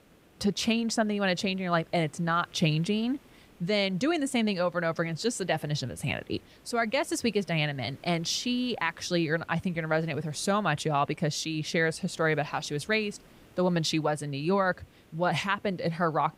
To change something you want to change in your life and it's not changing, then doing the same thing over and over again is just the definition of insanity. So our guest this week is Diana Min, and she actually, I think you're gonna resonate with her so much, y'all, because she shares her story about how she was raised, the woman she was in New York, what happened in her rock